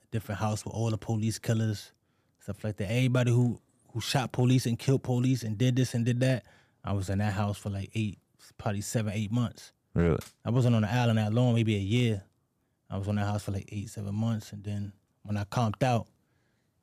different house with all the police killers, stuff like that. Anybody who, who shot police and killed police and did this and did that, I was in that house for like eight probably seven, eight months. Really? I wasn't on the island that long, maybe a year. I was on that house for like eight, seven months, and then when I calmed out,